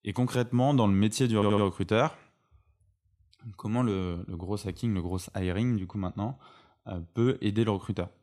Et concrètement, dans le métier du recruteur, comment le, le gross hacking, le gross hiring, du coup, maintenant, euh, peut aider le recruteur